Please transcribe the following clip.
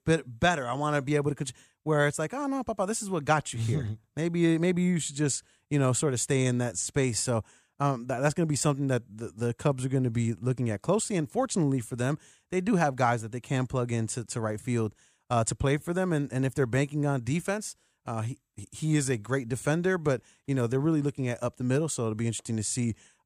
bit better. I want to be able to, where it's like, Oh, no, Papa, this is what got you here. maybe, Maybe you should just, you know, sort of stay in that space. So, um, that, that's going to be something that the, the Cubs are going to be looking at closely. And fortunately for them, they do have guys that they can plug into to right field uh, to play for them. And, and if they're banking on defense, uh, he, he is a great defender. But, you know, they're really looking at up the middle. So it'll be interesting to see